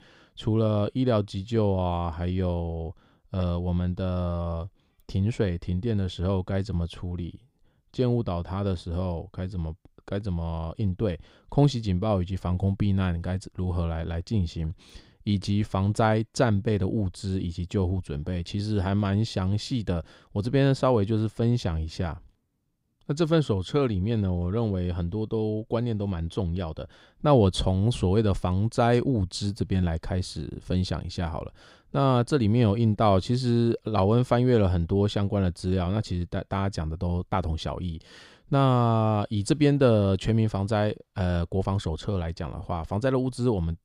，除了医疗急救啊，还有呃我们的停水停电的时候该怎么处理。建筑物倒塌的时候该怎么该怎么应对，空袭警报以及防空避难该如何来来进行，以及防灾战备的物资以及救护准备，其实还蛮详细的。我这边稍微就是分享一下。那这份手册里面呢，我认为很多都观念都蛮重要的。那我从所谓的防灾物资这边来开始分享一下好了。那这里面有印到，其实老温翻阅了很多相关的资料，那其实大大家讲的都大同小异。那以这边的全民防灾呃国防手册来讲的话，防灾的物资我们